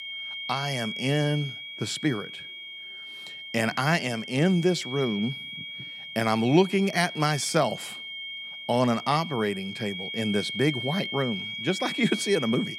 I am in the Spirit. And I am in this room, and I'm looking at myself on an operating table in this big white room, just like you would see in a movie.